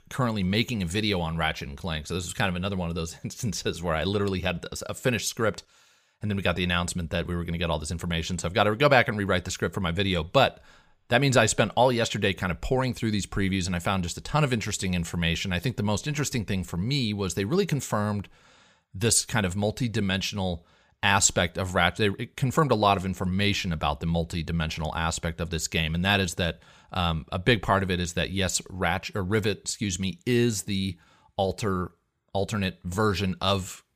currently making a video on ratchet and clank so this is kind of another one of those instances where i literally had a finished script and then we got the announcement that we were going to get all this information so i've got to go back and rewrite the script for my video but that means I spent all yesterday kind of pouring through these previews, and I found just a ton of interesting information. I think the most interesting thing for me was they really confirmed this kind of multidimensional aspect of Ratchet. They confirmed a lot of information about the multidimensional aspect of this game, and that is that um, a big part of it is that, yes, Ratchet, or Rivet, excuse me, is the alter, alternate version of